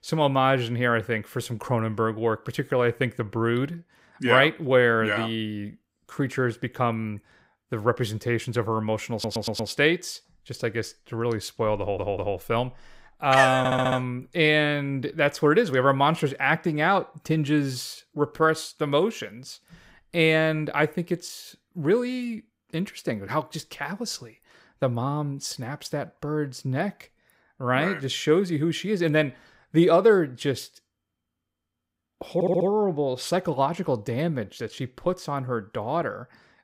Some homage in here, I think, for some Cronenberg work, particularly I think *The Brood*, yeah. right where yeah. the creatures become the representations of her emotional states. Just I guess to really spoil the whole film, Um, and that's what it is. We have our monsters acting out tinges repressed emotions, and I think it's really interesting how just callously the mom snaps that bird's neck, right? right. Just shows you who she is, and then the other just horrible psychological damage that she puts on her daughter